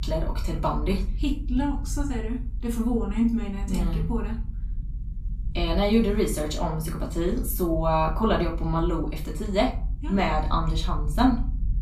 och Ted Bundy. Hitler också säger du? Det förvånar inte mig när jag tänker mm. på det. Eh, när jag gjorde research om psykopati så kollade jag på Malou efter tio ja. med Anders Hansen.